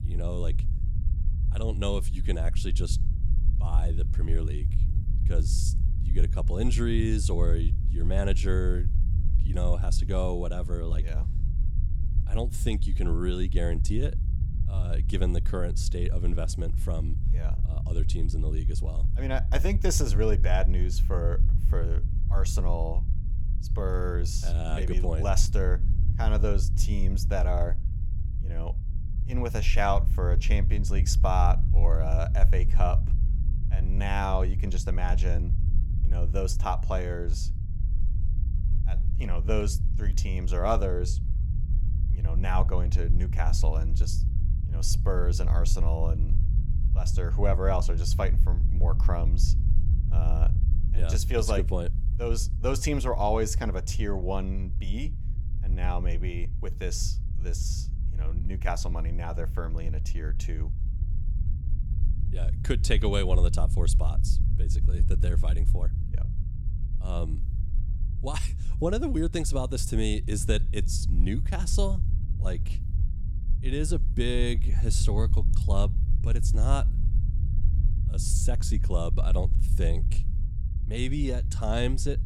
You know, like I don't know if you can actually just buy the Premier League because you get a couple injuries or your manager, you know, has to go. Whatever. Like, I don't think you can really guarantee it. Uh, given the current state of investment from yeah. uh, other teams in the league as well, I mean, I, I think this is really bad news for for Arsenal, Spurs, uh, maybe Leicester. Kind of those teams that are, you know, in with a shout for a Champions League spot or a FA Cup, and now you can just imagine, you know, those top players, at, you know, those three teams or others, you know, now going to Newcastle and just you know Spurs and Arsenal and Leicester whoever else are just fighting for more crumbs uh, and yeah, it just feels like those those teams were always kind of a tier 1b and now maybe with this this you know Newcastle money now they're firmly in a tier 2 yeah it could take away one of the top 4 spots basically that they're fighting for yeah um why well, one of the weird things about this to me is that it's Newcastle like it is a big historical club but it's not a sexy club i don't think maybe at times it